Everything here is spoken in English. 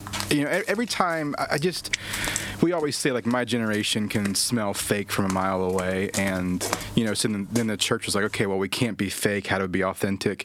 you know every time i just We always say like my generation can smell fake from a mile away, and you know. So then the church was like, okay, well we can't be fake. How to be authentic?